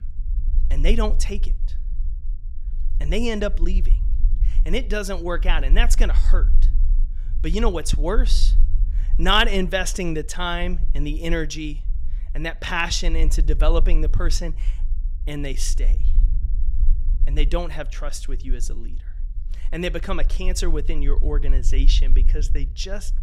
And they don't take it. And they end up leaving. And it doesn't work out. And that's going to hurt. But you know what's worse? Not investing the time and the energy and that passion into developing the person. And they stay. And they don't have trust with you as a leader. And they become a cancer within your organization because they just